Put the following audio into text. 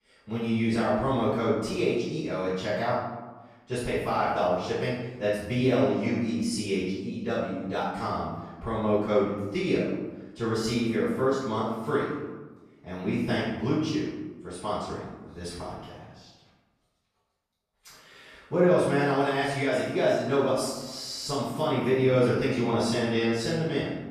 when you use our promo code theo at checkout just pay $5 shipping that's b-l-u-e-c-h-e-w dot promo code theo to receive your first month free and we thank blue chew for sponsoring this podcast what else, man? I want to ask you guys if you guys know about some funny videos or things you want to send in, send them in.